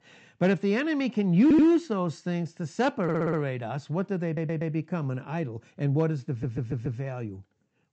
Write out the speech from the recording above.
But if the enemy can use those things to separate us, what do they become? An idol? And what is the value?